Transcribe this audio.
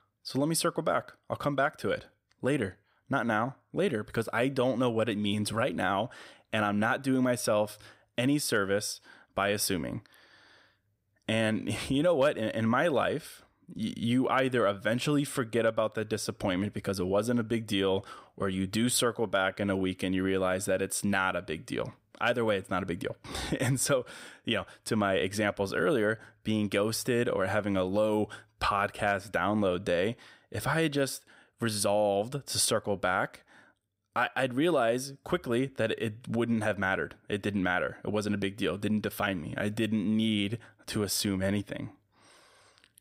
So let me circle back. I'll come back to it later. Not now, later, because I don't know what it means right now. And I'm not doing myself any service by assuming. And you know what? In, in my life, y- you either eventually forget about the disappointment because it wasn't a big deal, or you do circle back in a week and you realize that it's not a big deal. Either way, it's not a big deal. And so, you know, to my examples earlier, being ghosted or having a low podcast download day, if I had just resolved to circle back, I'd realize quickly that it wouldn't have mattered. It didn't matter. It wasn't a big deal. It didn't define me. I didn't need to assume anything.